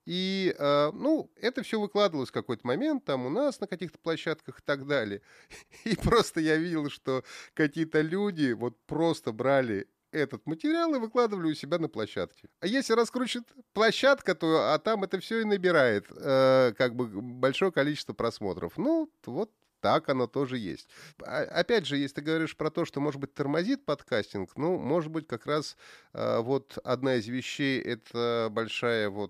И, ну, это все выкладывалось в какой-то момент, там, у нас на каких-то площадках и так далее. И просто я видел, что какие-то люди вот просто брали этот материал и выкладываю у себя на площадке. А если раскручит площадка, то а там это все и набирает э, как бы большое количество просмотров. Ну, вот так оно тоже есть. А, опять же, если ты говоришь про то, что, может быть, тормозит подкастинг, ну, может быть, как раз э, вот одна из вещей это большая